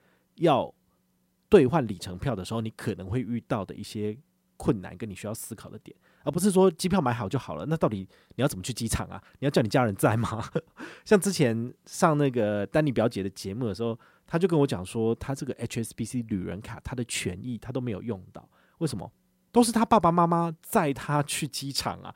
要兑换里程票的时候，你可能会遇到的一些困难，跟你需要思考的点。而不是说机票买好就好了，那到底你要怎么去机场啊？你要叫你家人在吗？像之前上那个丹尼表姐的节目的时候，他就跟我讲说，他这个 HSBC 旅人卡他的权益他都没有用到，为什么？都是他爸爸妈妈载他去机场啊